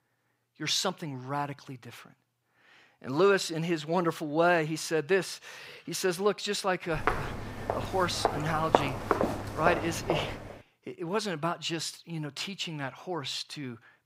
you're something radically different. And Lewis, in his wonderful way, he said this. He says, Look, just like a, a, a horse analogy, right? Is it, it wasn't about just you know, teaching that horse to